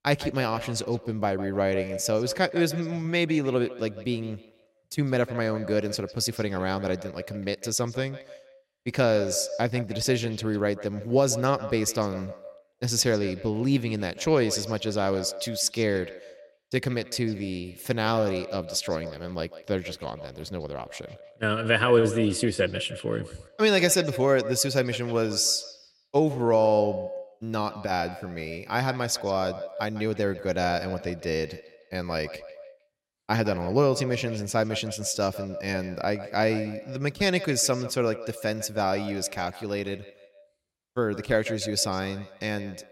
i keep my options open by rewriting and so it was kind of, it was maybe a little bit like being too meta for my own good and sort of pussyfooting around that i didn't like commit to something because i think the decision to rewrite them was not based on Necessarily believing in that choice as much as I was too scared to commit to the finality of destroying them and like they're just gone. Then there's no other option. Now, how was the suicide mission for you? I mean, like I said before, the suicide mission was overall not bad for me. I had my squad. I knew what they were good at and what they did, and like I had done on the loyalty missions and side missions and stuff. And and I I the mechanic was some sort of like defense value is calculated the characters you assign and